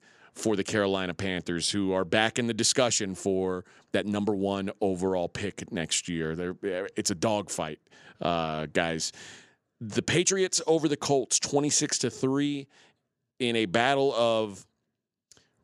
For the Carolina Panthers, who are back in the discussion for that number one overall pick next year. They're, it's a dogfight, uh, guys. The Patriots over the Colts, 26 to 3 in a battle of